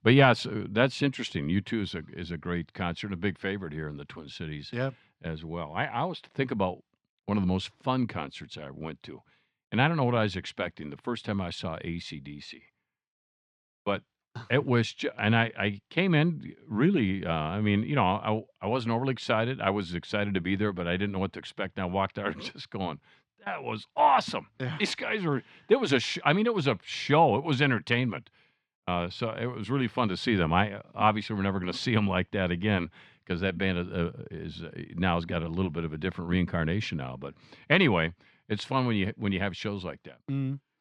but yeah, so that's interesting. U2 is a is a great concert, a big favorite here in the Twin Cities. Yep. as well. I, I was to think about one of the most fun concerts I ever went to. And I don't know what I was expecting. The first time I saw ACDC. But it was ju- and I, I came in really uh, I mean, you know, I I wasn't overly excited. I was excited to be there, but I didn't know what to expect. And I walked out and just going. That was awesome. Yeah. These guys were. there was a. Sh- I mean, it was a show. It was entertainment. Uh, so it was really fun to see them. I obviously we're never going to see them like that again because that band is, uh, is uh, now has got a little bit of a different reincarnation now. But anyway, it's fun when you when you have shows like that. Mm.